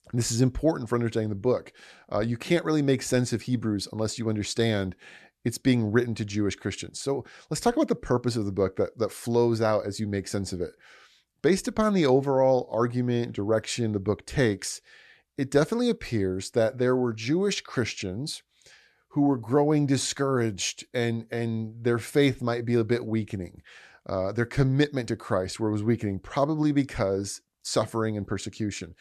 this is important for understanding the book. Uh, you can't really make sense of Hebrews unless you understand it's being written to Jewish Christians. So let's talk about the purpose of the book that, that flows out as you make sense of it. Based upon the overall argument, direction the book takes, it definitely appears that there were Jewish Christians who were growing discouraged and, and their faith might be a bit weakening. Uh, their commitment to Christ where it was weakening, probably because suffering and persecution.